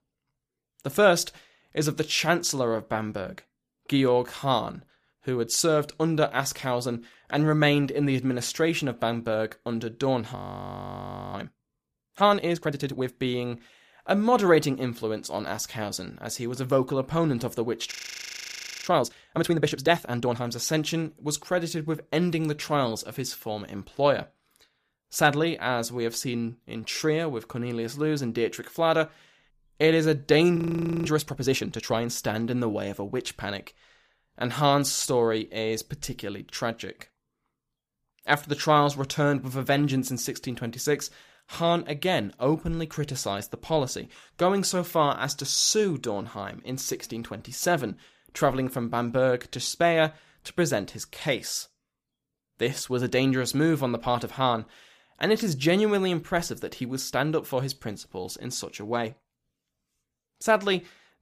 the first is of the chancellor of bamberg georg hahn who had served under askhausen and remained in the administration of bamberg under dornheim. hahn is credited with being a moderating influence on askhausen, as he was a vocal opponent of the witch trials, and between the bishop's death and dornheim's ascension was credited with ending the trials of his former employer. sadly, as we have seen in trier with cornelius lewes and dietrich flader, it is a dangerous proposition to try and stand in the way of a witch panic. And Hahn's story is particularly tragic. After the trials returned with a vengeance in 1626, Hahn again openly criticized the policy, going so far as to sue Dornheim in 1627, travelling from Bamberg to Speyer to present his case. This was a dangerous move on the part of Hahn, and it is genuinely impressive that he would stand up for his principles in such a way. Sadly,